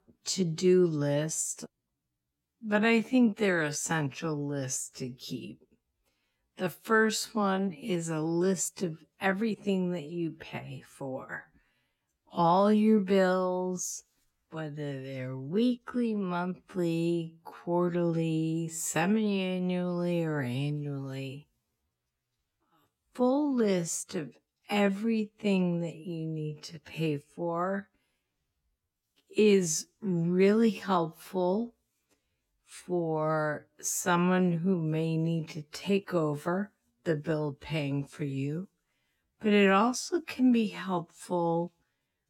to do lists, but I think they're essential lists to keep. The first one is a list of everything that you pay for all your bills, whether they're weekly, monthly, quarterly, semi annually, or annually. A full list of everything that you need to pay for is really helpful for someone who may need to take over the bill paying for you, but it also can be helpful